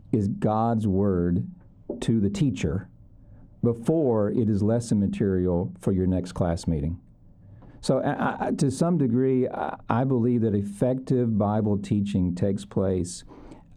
is God's word to the teacher before it is lesson material for your next class meeting. So, uh, to some degree, I believe that effective Bible teaching takes place